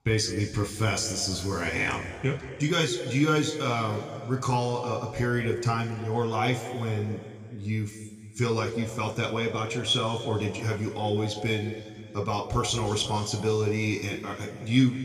basically profess this is where I am. Yep. Do you guys do you guys uh, recall a, a period of time in your life when you f- feel like you felt that way about yourself, or did you, have you always been about personal responsibility, and